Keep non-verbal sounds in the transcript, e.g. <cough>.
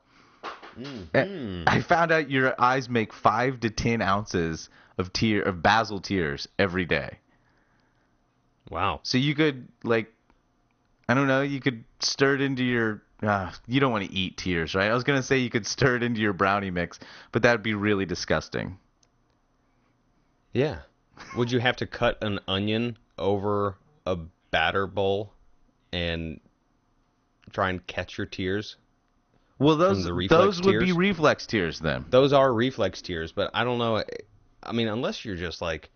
Mm-hmm. I found out your eyes make five to ten ounces of tear of basil tears every day. Wow! So you could like, I don't know, you could stir it into your yeah, uh, you don't want to eat tears, right? I was going to say you could stir it into your brownie mix, but that would be really disgusting. Yeah. <laughs> would you have to cut an onion over a batter bowl and try and catch your tears? Well, those those would tears? be reflex tears then. Those are reflex tears, but I don't know I mean unless you're just like